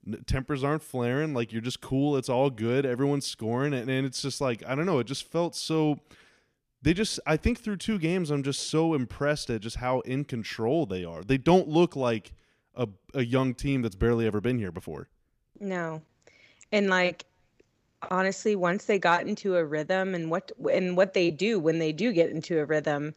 N- tempers aren't flaring. Like, you're just cool. It's all good. Everyone's scoring. And, and it's just like, I don't know. It just felt so. They just, I think through two games, I'm just so impressed at just how in control they are. They don't look like a, a young team that's barely ever been here before. No. And like, honestly once they got into a rhythm and what and what they do when they do get into a rhythm